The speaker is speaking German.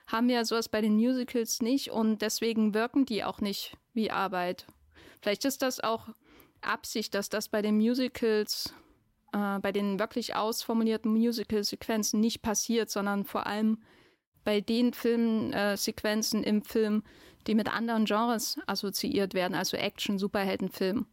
haben wir ja sowas bei den Musicals nicht und deswegen wirken die auch nicht wie Arbeit. Vielleicht ist das auch. Absicht, dass das bei den Musicals, äh, bei den wirklich ausformulierten Musical-Sequenzen nicht passiert, sondern vor allem bei den Filmsequenzen äh, im Film, die mit anderen Genres assoziiert werden, also Action, Superheldenfilm